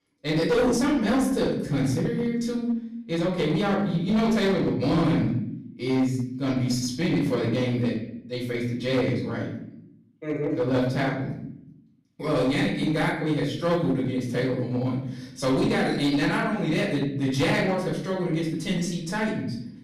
and there something else to consider here too is okay we are you know taylor Lewon is gonna be suspended for the game that they face the jags right Mm-hmm. The left tackle. Well, Yannick and has have struggled against Taylor Lewan. So we gotta, and now not only that, the, the Jaguars have struggled against the Tennessee Titans.